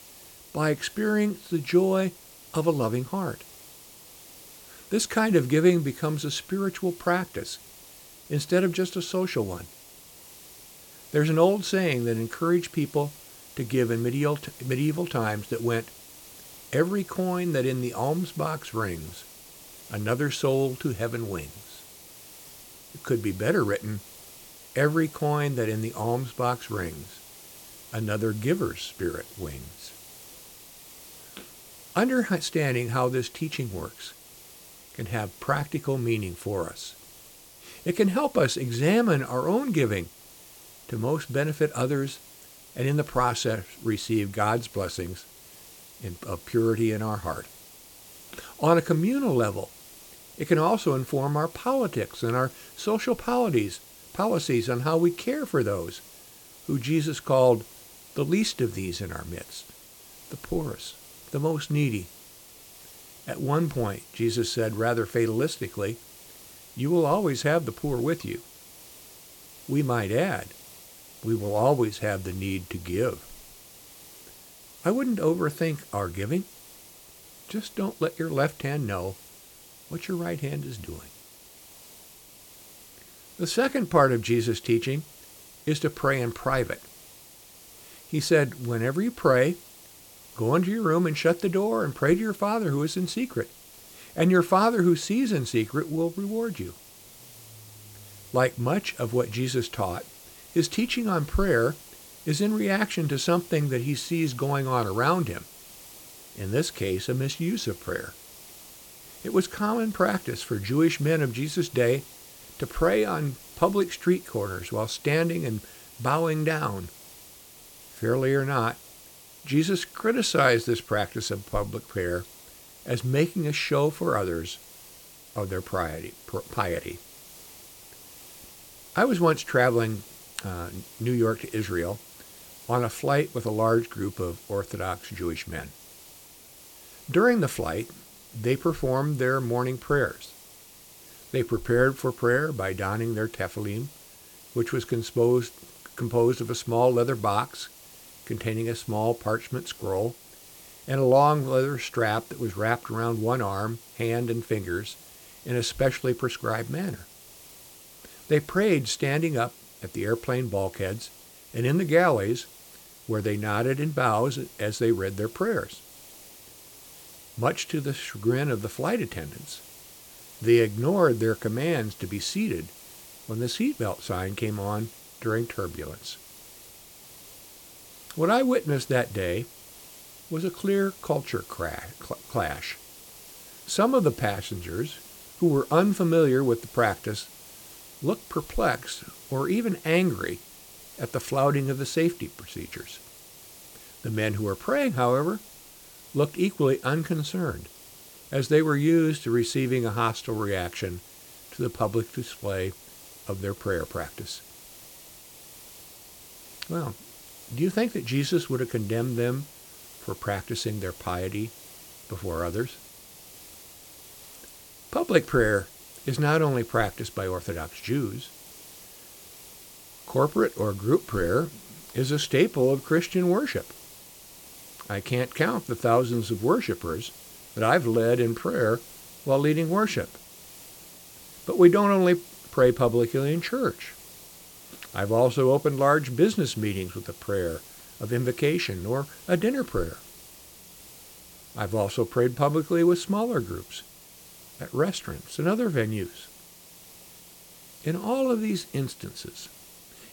by experiencing the joy of a loving heart this kind of giving becomes a spiritual practice instead of just a social one. there's an old saying that encouraged people to give in medieval times that went every coin that in the alms box rings another soul to heaven wings it could be better written every coin that in the alms box rings another giver's spirit wings. Understanding how this teaching works can have practical meaning for us. It can help us examine our own giving to most benefit others and, in the process, receive God's blessings in, of purity in our heart. On a communal level, it can also inform our politics and our social policies on how we care for those who Jesus called the least of these in our midst, the poorest. The most needy. At one point, Jesus said rather fatalistically, You will always have the poor with you. We might add, We will always have the need to give. I wouldn't overthink our giving. Just don't let your left hand know what your right hand is doing. The second part of Jesus' teaching is to pray in private. He said, Whenever you pray, Go into your room and shut the door and pray to your Father who is in secret, and your Father who sees in secret will reward you. Like much of what Jesus taught, his teaching on prayer is in reaction to something that he sees going on around him, in this case, a misuse of prayer. It was common practice for Jewish men of Jesus' day to pray on public street corners while standing and bowing down. Fairly or not, Jesus criticized this practice of public prayer as making a show for others of their piety. I was once traveling uh, New York to Israel on a flight with a large group of Orthodox Jewish men. During the flight, they performed their morning prayers. They prepared for prayer by donning their tefillim, which was composed, composed of a small leather box. Containing a small parchment scroll and a long leather strap that was wrapped around one arm, hand, and fingers in a specially prescribed manner. They prayed standing up at the airplane bulkheads and in the galleys, where they nodded and bows as they read their prayers. Much to the chagrin of the flight attendants, they ignored their commands to be seated when the seatbelt sign came on during turbulence. What I witnessed that day was a clear culture clash. Some of the passengers who were unfamiliar with the practice looked perplexed or even angry at the flouting of the safety procedures. The men who were praying, however, looked equally unconcerned, as they were used to receiving a hostile reaction to the public display of their prayer practice. Well. Do you think that Jesus would have condemned them for practicing their piety before others? Public prayer is not only practiced by Orthodox Jews, corporate or group prayer is a staple of Christian worship. I can't count the thousands of worshipers that I've led in prayer while leading worship. But we don't only pray publicly in church. I've also opened large business meetings with a prayer of invocation or a dinner prayer. I've also prayed publicly with smaller groups at restaurants and other venues. In all of these instances,